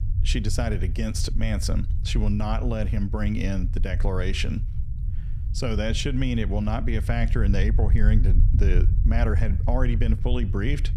She decided against Manson. She will not let him bring in the declaration. So that should mean it will not be a factor in the April hearing. The, the matter had already been fully briefed.